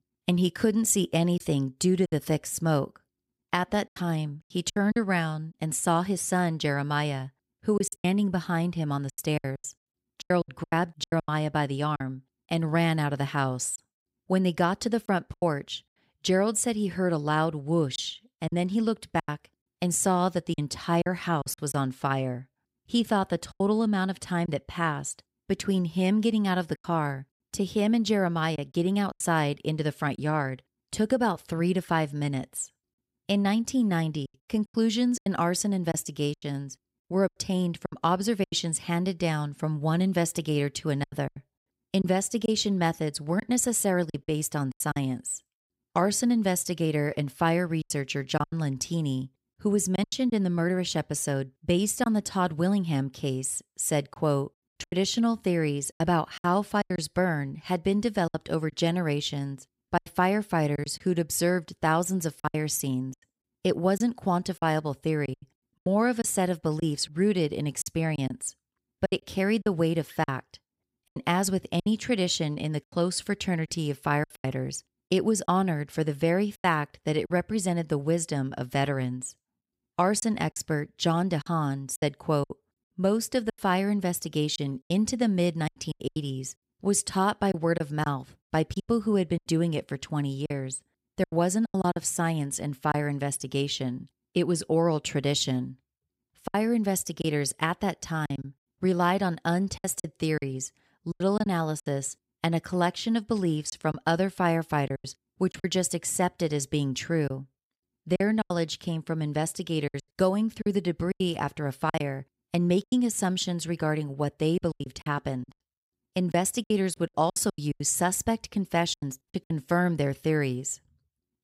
and he couldn't see anything due to the thick smoke. At that time, he turned around and saw his son Jeremiah, who was standing behind him on the stairs. Gerald grabbed Jeremiah by the arm and ran out of the house. When they got to the front porch, Gerald said he heard a loud whoosh and then he looked back and saw that the entire house was on fire. He thought the total amount of time that passed between him getting out of the car to him and Jeremiah getting outside into the front yard took about 3 to 5 minutes. In 1990, conclusions in arson investigations were obtained from observations handed down from one investigator to another. Investigation methods weren't necessarily based on science. Arson investigator and fire researcher John Lentini, who was mentioned in the murderous episode based on the Todd Willingham case, said, quote, "...traditional theories about how fires burn had been developed over generations by firefighters who'd observed thousands of fire scenes. It wasn't quantifiable theory, more of a set of beliefs rooted in experience, but it carried the weight of fact." and as with any tradition in the close fraternity of firefighters it was honored for the very fact that it represented the wisdom of veterans arson expert john dehan said quote most of the fire investigation into the mid 1980s was taught by word of mouth by people who had been doing it for 20 years there wasn't a lot of science in fire investigation it was oral tradition fire investigators at that time relied on untested theories Little analysis, and a collection of beliefs from other firefighters, which were just accepted as being true. Their knowledge came from investigators going through the debris after a fire and making assumptions regarding what they believed happened. Investigators would also use suspect confessions to confirm their theories.